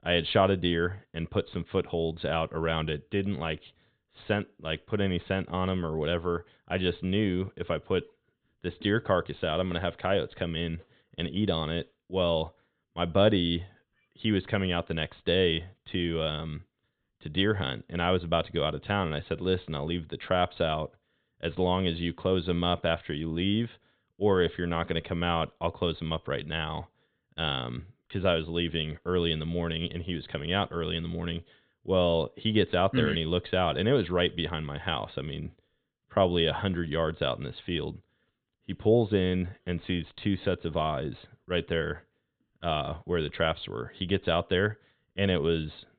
I had shot a deer and put some footholds out around it. Didn't like scent, like put any scent on them or whatever. I just knew if I put this deer carcass out, I'm gonna have coyotes come in and eat on it. Well, my buddy, he was coming out the next day to um, to deer hunt, and I was about to go out of town. And I said, "Listen, I'll leave the traps out as long as you close them up after you leave, or if you're not gonna come out, I'll close them up right now." Um, 'cause I was leaving early in the morning and he was coming out early in the morning. Well, he gets out there mm-hmm. and he looks out, and it was right behind my house. I mean, probably a hundred yards out in this field. He pulls in and sees two sets of eyes right there uh, where the traps were. He gets out there and it was